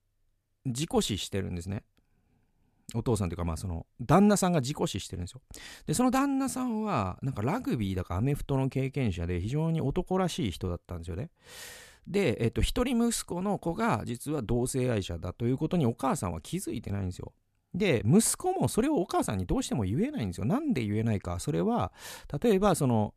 自己死してるんですねお父さんというかまあその旦那さんが自己死してるんですよでその旦那さんはなんかラグビーだからアメフトの経験者で非常に男らしい人だったんですよねで、えっと、一人息子の子が、実は同性愛者だということにお母さんは気づいてないんですよ。で、息子もそれをお母さんにどうしても言えないんですよ。なんで言えないか。それは、例えば、その